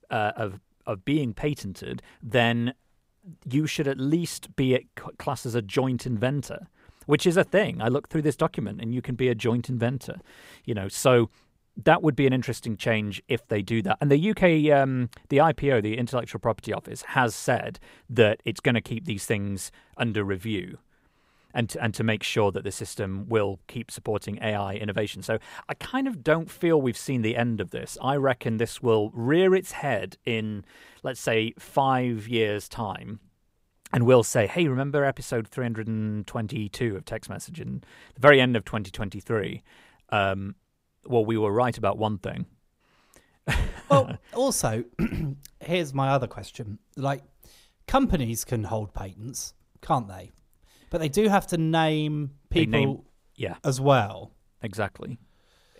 of, of being patented, then you should at least be classed as a joint inventor, which is a thing. I looked through this document and you can be a joint inventor, you know, so that would be an interesting change if they do that. And the UK, um, the IPO, the Intellectual Property Office, has said that it's going to keep these things under review. And to, and to make sure that the system will keep supporting AI innovation. So I kind of don't feel we've seen the end of this. I reckon this will rear its head in, let's say, five years' time. And we'll say, hey, remember episode 322 of Text Messaging, the very end of 2023? Um, well, we were right about one thing. Well, also, here's my other question like, companies can hold patents, can't they? but they do have to name people name, yeah. as well exactly